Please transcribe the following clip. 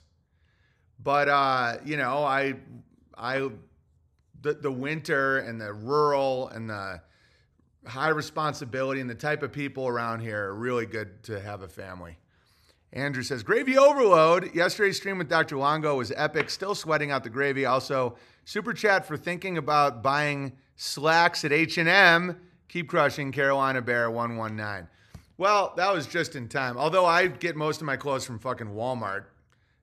But uh, you know, I, I, the, the winter and the rural and the high responsibility and the type of people around here are really good to have a family. Andrew says gravy overload. Yesterday's stream with Dr. Longo was epic. Still sweating out the gravy. Also, super chat for thinking about buying slacks at H and M. Keep crushing Carolina Bear one one nine. Well, that was just in time. Although I get most of my clothes from fucking Walmart,